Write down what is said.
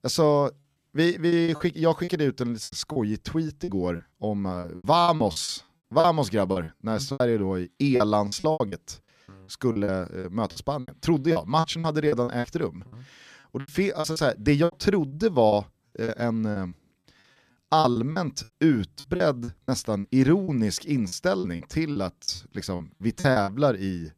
Alltså, vi, vi, jag skickade ut en liten liksom skojig tweet igår om Vamos, Vamos grabbar, när Sverige då i elanslaget skulle eh, möta Spanien, trodde jag. Matchen hade redan ägt rum. Mm. Och det, fe- alltså, så här, det jag trodde var eh, en eh, allmänt utbredd, nästan ironisk inställning till att liksom, vi tävlar i